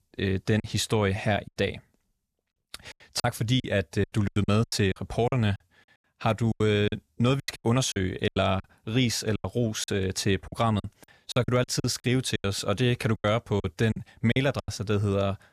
den historie her i dag. Tak fordi at du lyttede med til rapporterne. Har du noget, vi skal undersøge, eller ris eller rus til programmet, så kan du altid skrive til os, og det kan du gøre på den mailadresse, der hedder